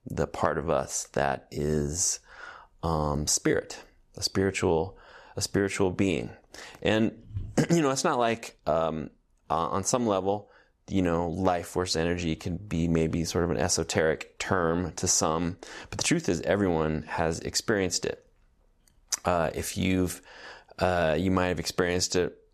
part of us that is um, spirit, a spiritual, a spiritual being. And you know, it's not like um, uh, on some level, you know, life force energy can be maybe sort of an esoteric term to some. But the truth is, everyone has experienced it. Uh, if you've, uh, you might have experienced it.